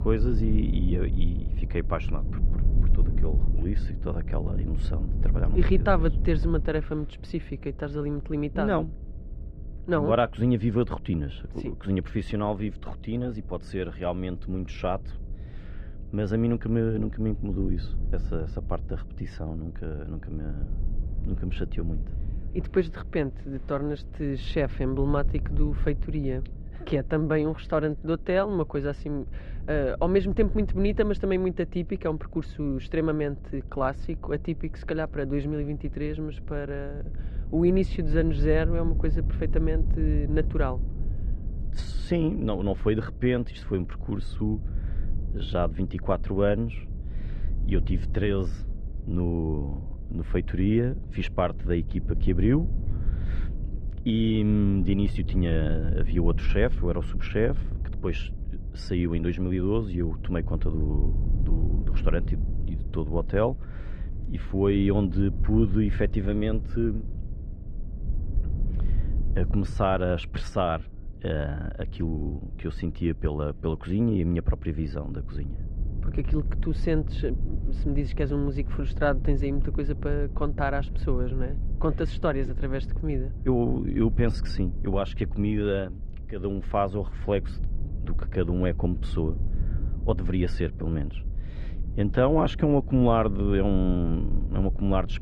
e, e, e fiquei apaixonado por, por, por todo aquele reboliço e toda aquela emoção de trabalhar no irritava de teres isso. uma tarefa muito específica e estás ali muito limitado? Não. Não. Agora a cozinha vive de rotinas. A cozinha profissional vive de rotinas e pode ser realmente muito chato. Mas a mim nunca me, nunca me incomodou isso. Essa, essa parte da repetição nunca, nunca, me, nunca me chateou muito. E depois de repente, tornas-te chefe emblemático do feitoria? Que é também um restaurante de hotel, uma coisa assim uh, ao mesmo tempo muito bonita, mas também muito atípica é um percurso extremamente clássico, atípico se calhar para 2023, mas para o início dos anos zero é uma coisa perfeitamente natural, sim, não, não foi de repente, isto foi um percurso já de 24 anos, e eu tive 13 no, no feitoria, fiz parte da equipa que abriu. E de início tinha, havia outro chefe, eu era o subchefe, que depois saiu em 2012 e eu tomei conta do, do, do restaurante e de, e de todo o hotel. E foi onde pude efetivamente a começar a expressar uh, aquilo que eu sentia pela, pela cozinha e a minha própria visão da cozinha. Porque aquilo que tu sentes, se me dizes que és um músico frustrado, tens aí muita coisa para contar às pessoas, não é? Contas histórias através de comida? Eu, eu penso que sim. Eu acho que a comida cada um faz o reflexo do que cada um é como pessoa. Ou deveria ser, pelo menos. Então acho que é um acumular de, é um, é um acumular de